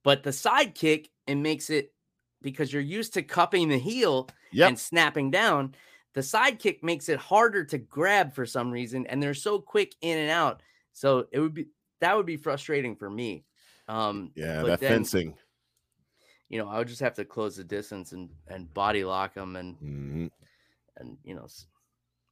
but the side kick it makes it because you're used to cupping the heel yep. and snapping down. The side kick makes it harder to grab for some reason, and they're so quick in and out. So it would be that would be frustrating for me. Um, yeah, but that then, fencing. You know, I would just have to close the distance and and body lock them and mm-hmm. and you know.